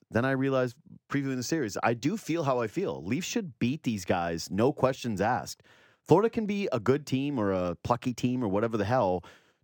then I realized, previewing the series, I do feel how I feel. Leafs should beat these guys, no questions asked. Florida can be a good team or a plucky team or whatever the hell.